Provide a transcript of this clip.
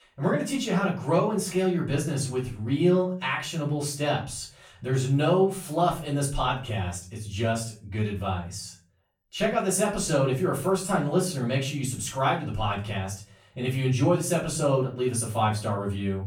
And we're going to teach you how to grow and scale your business with real actionable steps. There's no fluff in this podcast, it's just good advice. Check out this episode. If you're a first time listener, make sure you subscribe to the podcast. And if you enjoy this episode, leave us a five star review.